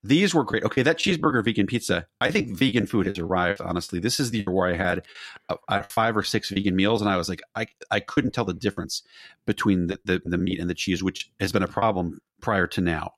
these were great. Okay, that cheeseburger vegan pizza. I think vegan food has arrived. Honestly, this is the year where I had, out of five or six vegan meals, and I was like, I I couldn't tell the difference between the the, the meat and the cheese, which has been a problem prior to now.